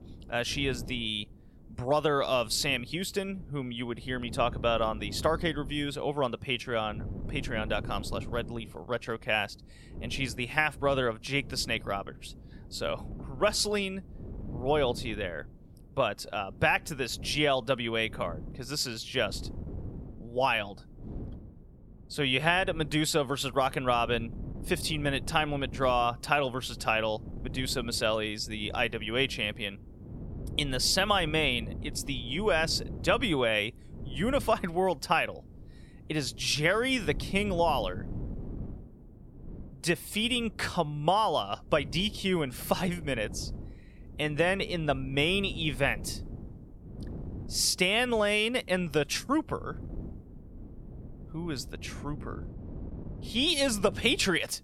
she is the brother of Sam Houston whom you would hear me talk about on the Starcade reviews over on the patreon patreon.com/redleaf or retrocast and she's the half brother of Jake the Snake Roberts. So wrestling royalty there. but uh, back to this GLWA card because this is just wild. So you had Medusa versus Rock and Robin, fifteen-minute time limit draw, title versus title. Medusa Maselli's the IWA champion. In the semi-main, it's the USWA Unified World Title. It is Jerry the King Lawler defeating Kamala by DQ in five minutes, and then in the main event, Stan Lane and the Trooper. Who is the trooper? He is the Patriot.